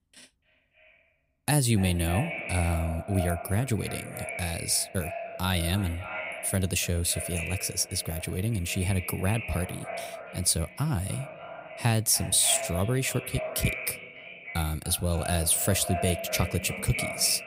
As you may know, um, we are graduating. As or I am, and friend of the show, Sophia Alexis is graduating, and she had a grad party, and so I had some strawberry shortcake cake, um, as well as freshly baked chocolate chip cookies,